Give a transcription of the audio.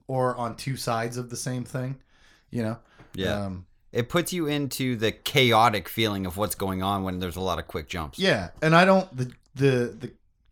or on two sides of the same thing, you know. Yeah, um, it puts you into the chaotic feeling of what's going on when there's a lot of quick jumps. Yeah, and I don't the the the